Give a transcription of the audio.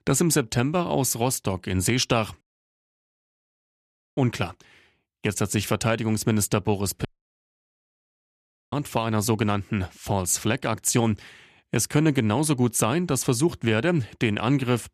das im September aus Rostock in See stach. Unklar. Jetzt hat sich Verteidigungsminister Boris Pistorius warnt vor einer sogenannten False-Flag-Aktion. Es könne genauso gut sein, dass versucht werde, den Angriff